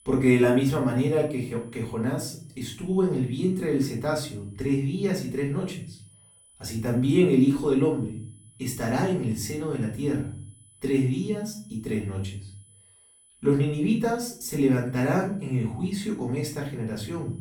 porque de la misma manera que, Je- que Jonás estuvo en el vientre del cetáceo tres días y tres noches. Así también el Hijo del Hombre estará en el seno de la tierra tres días y tres noches. Los ninivitas se levantarán en el juicio con esta generación